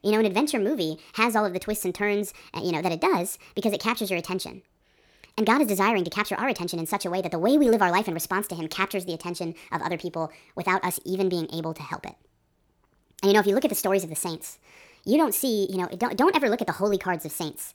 you know an adventure movie has all of the twists and turns uh, you know that it does because it captures your attention and god is desiring to capture our attention in such a way that the way we live our life in response to him captures the attention of other people without us even being able to help it and you know, if you look at the stories of the saints, you don't see, you know, don't, don't ever look at the holy cards of saints